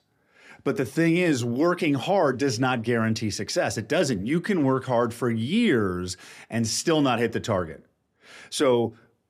but the thing is, working hard does not guarantee success. It doesn't. You can work hard for years and still not hit the target. So,